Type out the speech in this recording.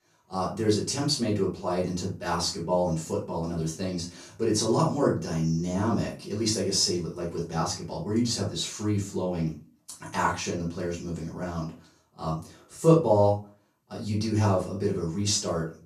Uh, there's attempts made to apply it into basketball and football and other things, but it's a lot more dynamic, at least I guess say like with basketball, where you just have this free-flowing Action: the players moving around. Um, football, uh, you do have a bit of a restart,